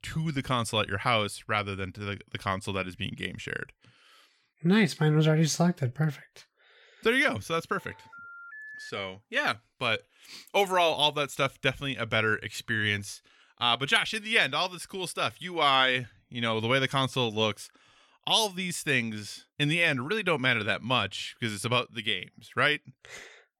to the console at your house rather than to the console that is being game shared. nice mine was already selected perfect there you go so that's perfect so yeah but overall all that stuff definitely a better experience uh but josh in the end all this cool stuff ui you know the way the console looks. All of these things in the end really don't matter that much because it's about the games, right?